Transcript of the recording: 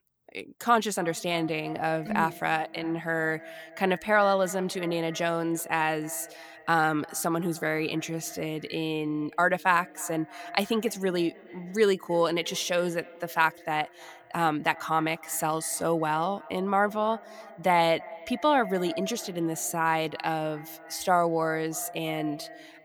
conscious understanding of mm-hmm. Afra and her kind of parallelism to Indiana Jones as um, someone who's very interested in artifacts and I think it's really, really cool and it just shows that the fact that um, that comic sells so well in Marvel that people are really interested in this side of star wars and